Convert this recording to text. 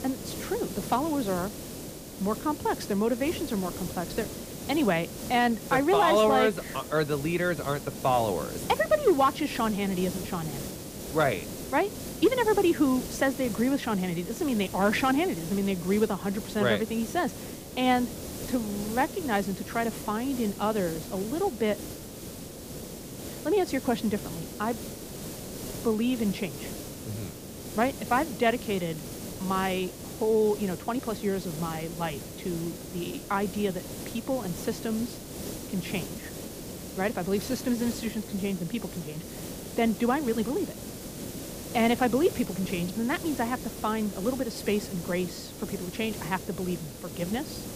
and it's true. The followers are more complex. Their motivations are more complex. They're anyway. And the I followers realized followers like, or the leaders aren't the followers. Everybody who watches Sean Hannity isn't Sean Hannity. Right. Right even everybody who says they agree with sean hannity doesn't mean they are sean hannity it doesn't mean they agree with 100% of right. everything he says and to recognize and to try to find in others a little bit let me answer your question differently i believe in change mm-hmm. right if i've dedicated my whole you know 20 plus years of my life to the idea that people and systems can change right if i believe systems and institutions can change and people can change then do i really believe it and if i believe people can change then that means i have to find a little bit of space and grace for people to change i have to believe in forgiveness